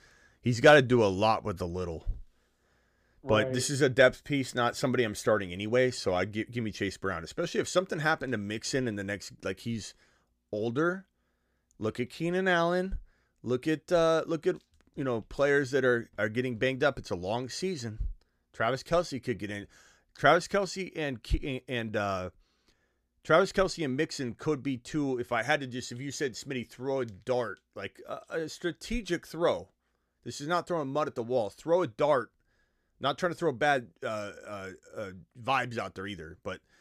he's got to do a lot with the little. Right. But this is a depth piece, not somebody I'm starting anyway. So I g- give me Chase Brown, especially if something happened to Mixon in the next. Like he's older. Look at Keenan Allen. Look at uh, look at you know players that are, are getting banged up. It's a long season. Travis Kelsey could get in. Travis Kelsey and and uh, Travis Kelsey and Mixon could be two. If I had to just if you said Smitty, throw a dart like a, a strategic throw. This is not throwing mud at the wall. Throw a dart. Not trying to throw bad uh, uh, uh, vibes out there either. But